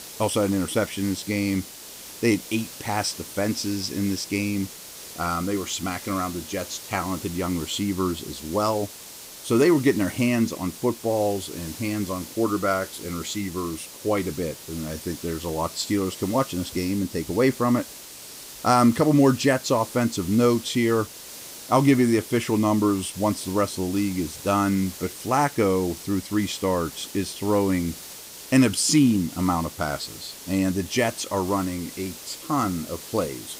also had an interception in this game. They had eight pass defenses in this game. Um, they were smacking around the Jets' talented young receivers as well, so they were getting their hands on footballs and hands on quarterbacks and receivers quite a bit. And I think there's a lot the Steelers can watch in this game and take away from it. A um, couple more Jets offensive notes here. I'll give you the official numbers once the rest of the league is done. But Flacco, through three starts, is throwing an obscene amount of passes, and the Jets are running a ton of plays,